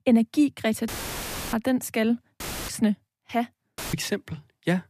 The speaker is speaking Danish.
energi, Greta har, den skal voksne? Hæ? eksempel, ja.